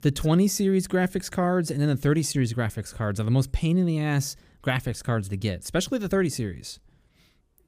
the 20 series graphics cards and then the 30 series graphics cards are the most pain in the ass. Graphics cards to get, especially the 30 series.